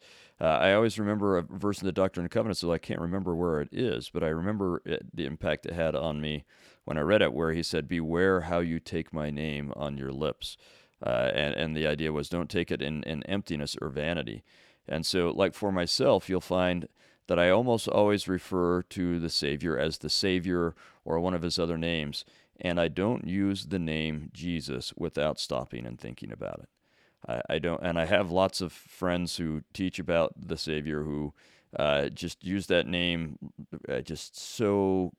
uh, I always remember a verse in the Doctrine and Covenants. So I can't remember where it is, but I remember it, the impact it had on me when I read it, where he said, "Beware how you take my name on your lips," uh, and, and the idea was, don't take it in, in emptiness or vanity. And so, like for myself, you'll find that I almost always refer to the Savior as the Savior or one of his other names and i don't use the name jesus without stopping and thinking about it i, I don't and i have lots of friends who teach about the savior who uh, just use that name just so